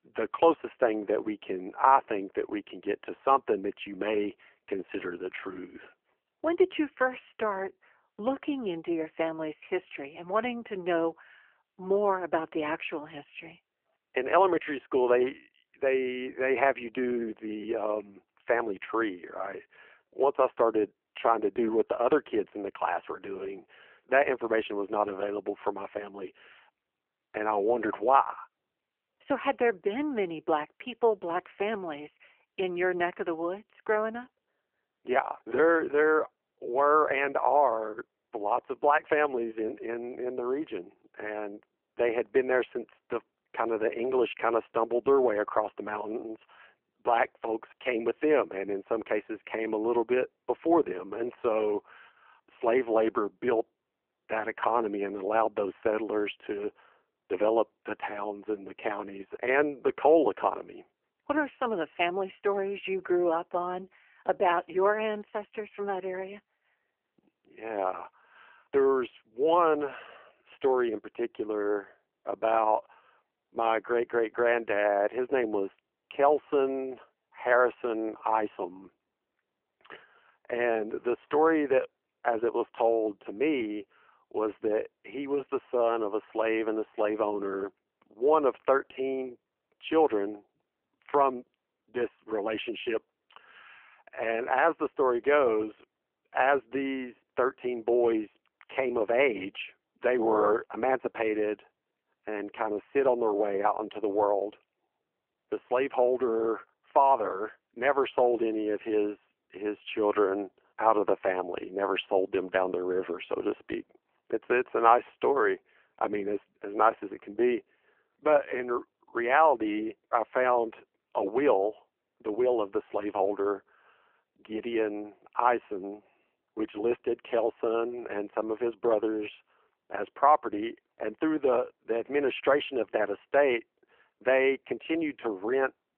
the closest thing that we can I think that we can get to something that you may consider the truth.: When did you first start? Looking into your family's history and wanting to know more about the actual history. In elementary school, they they they have you do the um, family tree, right? Once I started trying to do what the other kids in the class were doing, that information was not available for my family, and I wondered why. So, had there been many Black people, Black families in your neck of the woods growing up? Yeah, there there were and are lots of black families in, in in the region and they had been there since the kind of the english kind of stumbled their way across the mountains black folks came with them and in some cases came a little bit before them and so slave labor built that economy and allowed those settlers to develop the towns and the counties and the coal economy. what are some of the family stories you grew up on about your ancestors from that area. Yeah. There's one story in particular about my great great granddad. His name was Kelson Harrison Isom. And the story that, as it was told to me, was that he was the son of a slave and a slave owner, one of 13 children from this relationship. And as the story goes, as these 13 boys came of age, they were emancipated and kind of sit on their way out into the world. the slaveholder father never sold any of his, his children out of the family. He never sold them down the river, so to speak. it's, it's a nice story. i mean, as, as nice as it can be. but in r- reality, i found a will, the will of the slaveholder, gideon eisen. Which listed Kelson and some of his brothers as property. And through the, the administration of that estate, they continued to rent